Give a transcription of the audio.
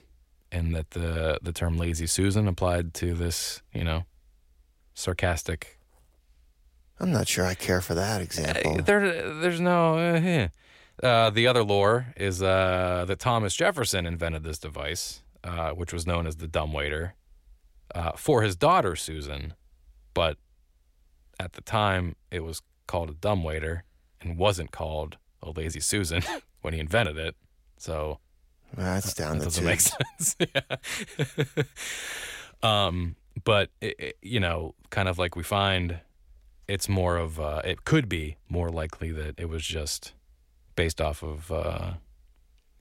and that the the term "lazy Susan" applied to this, you know, sarcastic. I'm not sure. I care for that example. Uh, there, there's no. Uh, yeah. uh, the other lore is uh, that Thomas Jefferson invented this device, uh, which was known as the dumb waiter, uh, for his daughter Susan, but at the time it was called a dumb waiter and wasn't called a lazy susan when he invented it so well, that's down uh, that the doesn't tics. make sense um, but it, it, you know kind of like we find it's more of uh, it could be more likely that it was just based off of uh,